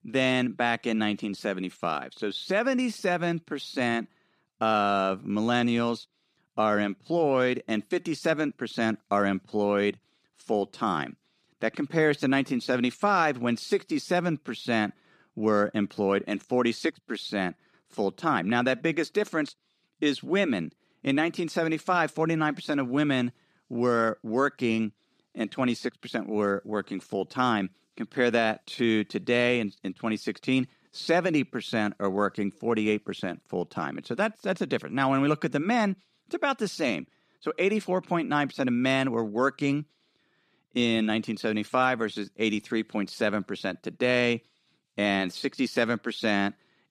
than back in 1975. So 77% of millennials are employed and 57% are employed full time. That compares to 1975, when 67% were employed and 46% full time. Now, that biggest difference is women. In 1975, 49% of women were working and 26% were working full-time. Compare that to today in, in 2016, 70% are working, 48% full-time. And so that's, that's a difference. Now, when we look at the men, it's about the same. So 84.9% of men were working in 1975 versus 83.7% today, and 67% in